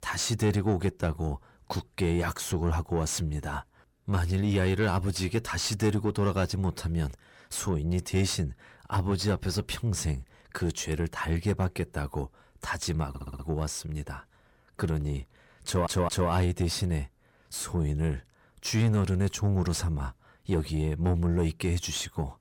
다시 데리고 오겠다고 굳게 약속을 하고 왔습니다. 만일 이 아이를 아버지에게 다시 데리고 돌아가지 못하면 소인이 대신 아버지 앞에서 평생 그 죄를 달게 받겠다고 다짐하고 왔습니다. 그러니 저 아이 대신에 소인을 주인 어른의 종으로 삼아 여기에 머물러 있게 해주시고,